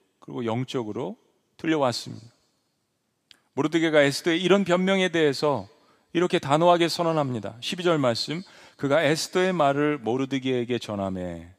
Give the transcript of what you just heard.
그리고 영적으로 들려왔습니다. 모르드게가 에스더의 이런 변명에 대해서 이렇게 단호하게 선언합니다. 12절 말씀. 그가 에스더의 말을